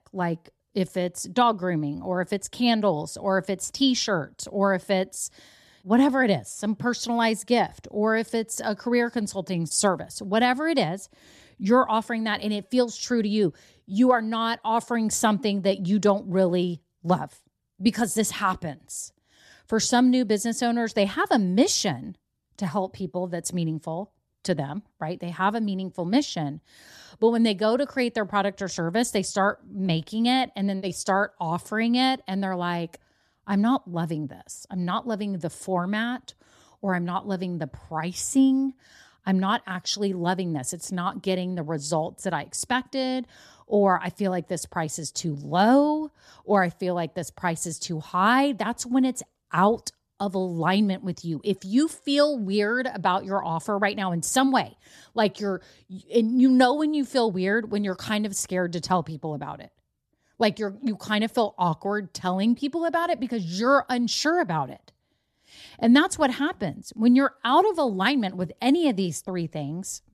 like if it's dog grooming, or if it's candles, or if it's t shirts, or if it's, Whatever it is, some personalized gift, or if it's a career consulting service, whatever it is, you're offering that and it feels true to you. You are not offering something that you don't really love because this happens. For some new business owners, they have a mission to help people that's meaningful to them, right? They have a meaningful mission. But when they go to create their product or service, they start making it and then they start offering it and they're like, I'm not loving this. I'm not loving the format or I'm not loving the pricing. I'm not actually loving this. It's not getting the results that I expected, or I feel like this price is too low, or I feel like this price is too high. That's when it's out of alignment with you. If you feel weird about your offer right now in some way, like you're, and you know when you feel weird when you're kind of scared to tell people about it. Like you, you kind of feel awkward telling people about it because you're unsure about it, and that's what happens when you're out of alignment with any of these three things